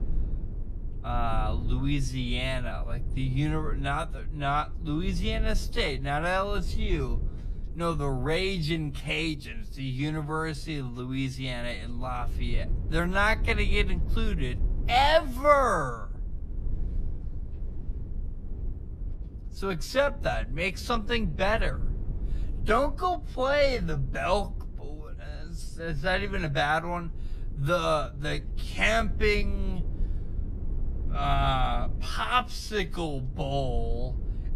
louisiana like the not, not louisiana state not lsu no the rage and cajuns the university of louisiana in lafayette they're not going to get included ever so accept that make something better don't go play the Belk. Is that even a bad one? The the camping, uh, popsicle bowl